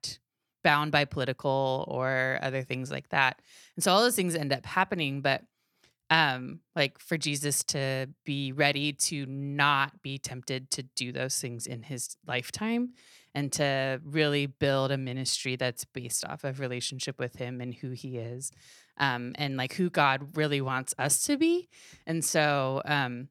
bound by political or other things like that and so all those things end up happening but um like for jesus to be ready to not be tempted to do those things in his lifetime and to really build a ministry that's based off of relationship with him and who he is um and like who god really wants us to be and so um